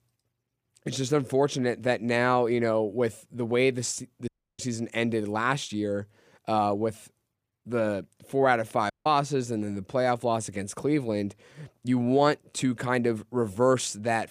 it's just unfortunate that now you know with the way the the steelers season ended last year uh, with the four out of five losses and then the playoff loss against Cleveland, you want to kind of reverse that